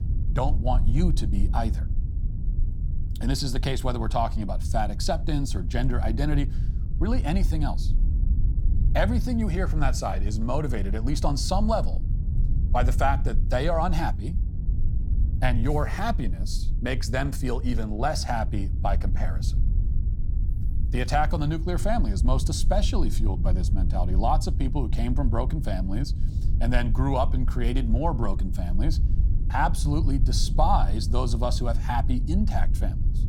don't want you to be either. And this is the case whether we're talking about fat acceptance or gender identity, really anything else. Everything you hear from that side is motivated, at least on some level, by the fact that they are unhappy and your happiness makes them feel even less happy by comparison. The attack on the nuclear family is most especially fueled by this mentality. Lots of people who came from broken families and then grew up and created more broken families. Absolutely despise those of us who have happy, intact families.